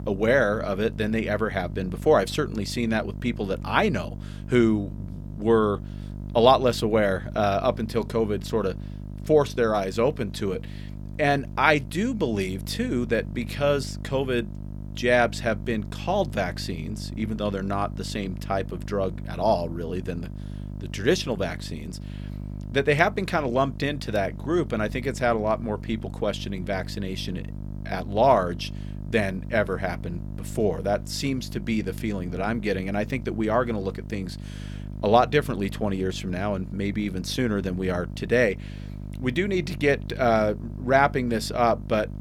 aware of it than they ever have been before. I've certainly seen that with people that I know who were a lot less aware uh, up until COVID sort of forced their eyes open to it. And I do believe, too, that because COVID jabs have been called vaccines, even though they're not the same type of drug at all, really, than the, the traditional vaccines, that they have been kind of lumped into that group. And I think it's had a lot more people questioning vaccination at large than ever happened before. That seems to be the feeling that I'm getting. And I think that we are going to look at things a lot differently 20 years from now, and maybe even sooner than we are today we do need to get uh, wrapping this up but